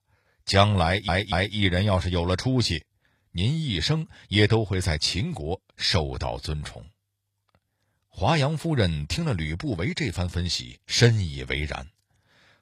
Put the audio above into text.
，将来一人要是有了出息，您一生也都会在秦国受到尊崇。”华阳夫人听了吕不韦这番分析，深以为然。